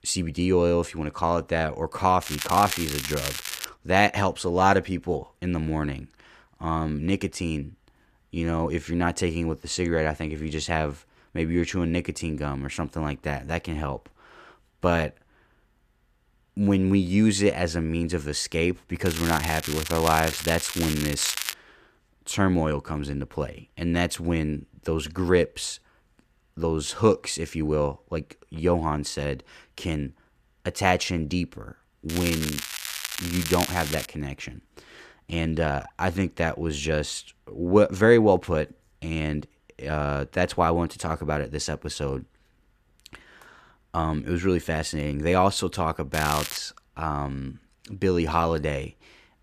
CBD oil, if you want to call it that, or coffee. Coffee is a drug that helps a lot of people in the morning. Um, nicotine, you know, if you're not taking it with the cigarette, I think if you just have, maybe you're chewing nicotine gum or something like that, that can help. But when we use it as a means of escape because we're not happy with our lives, that's when this turmoil comes into play. And that's when those grips, those hooks if you will like johan said can attach in deeper when you don't have that connection and uh, i think that was just w- very well put and uh, that's why i wanted to talk about it this episode um, it was really fascinating they also talk about um, billie holiday